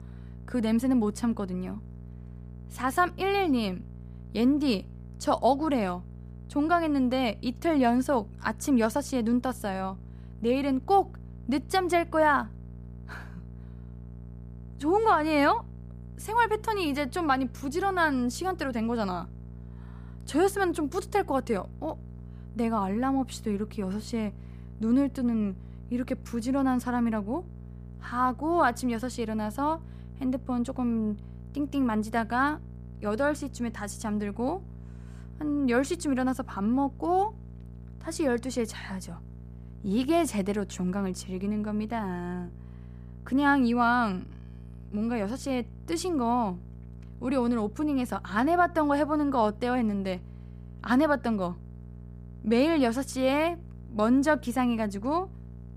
그 냄새는 못 참거든요 4311님 옌디 저 억울해요 종강했는데 이틀 연속 아침 6시에 눈 떴어요. 내일은 꼭 늦잠 잘 거야. 좋은 거 아니에요? 생활 패턴이 이제 좀 많이 부지런한 시간대로 된 거잖아. 저였으면 좀 뿌듯할 것 같아요. 어? 내가 알람 없이도 이렇게 6시에 눈을 뜨는 이렇게 부지런한 사람이라고? 하고 아침 6시에 일어나서 핸드폰 조금 띵띵 만지다가 8시쯤에 다시 잠들고 한 10시쯤 일어나서 밥 먹고, 다시 12시에 자야죠. 이게 제대로 중강을 즐기는 겁니다. 그냥 이왕, 뭔가 6시에 뜨신 거, 우리 오늘 오프닝에서 안 해봤던 거 해보는 거 어때요? 했는데, 안 해봤던 거. 매일 6시에 먼저 기상해가지고,